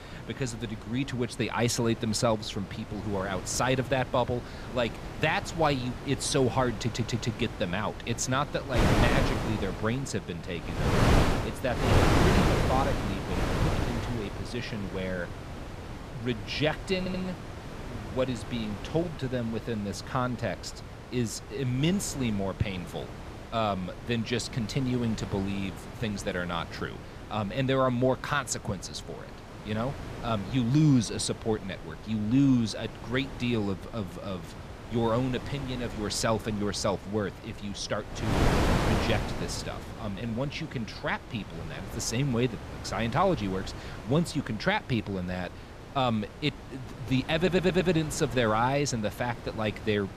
because of the degree to which they isolate themselves from people who are outside of that bubble. Like, that's why you, it's so hard to get them out. It's not that, like, magically their brains have been taken over, it's that they have pretty methodically been put into a position where rejecting what is being told to them within this context is immensely more painful. Um, than just continuing to believe things that are not true, um, and there are more consequences for it. You know, um, you lose a support network, you lose a great deal of of, of your own opinion of yourself and your self worth if you start to reject this stuff. Um, and once you can trap people in that, it's the same way that like Scientology works. Once you can trap people in that. Um, it th- the evidence of their eyes and the fact that like they're